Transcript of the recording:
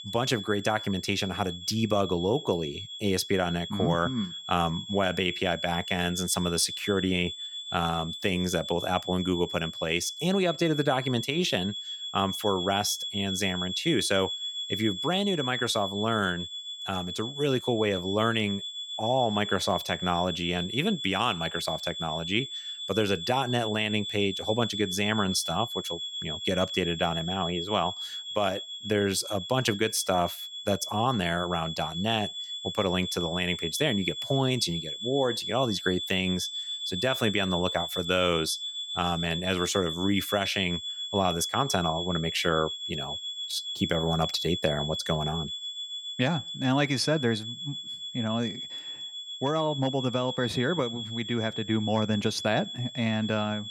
bunch of great documentation on how to debug locally ASP.NET Core mm-hmm. um, web API backends and some of the security um, things that both Apple and Google put in place. And we updated the documentation um, for REST and Xamarin too. So if you're brand new to Microsoft Learn. Um, it's a really cool way of learning all Microsoft technology and even beyond Microsoft technology. But there's a .NET landing page, a whole bunch of good Xamarin stuff, which will you know get updated on Maui as well. But there's a bunch of good stuff that's on there around .NET. We'll put a link to the landing page there, and you get points and you get awards, you get all these great things. So definitely be on the lookout for those. Um, and as we're sort of refreshing a lot of this content, I want to make sure you know just keep everyone up to date there on what's going on. Yeah, and like you said, there's, you know, we're all mobile developers here, but we do have to do more than just that, and